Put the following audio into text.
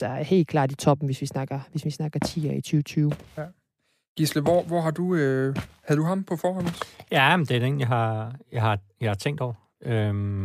er helt klart i toppen, hvis vi snakker, hvis vi snakker 10 t- i 2020. Ja. Gisle, hvor, hvor har du... Øh, havde du ham på forhånd også? Ja, det er den, jeg har, jeg har, jeg har tænkt over. Øhm,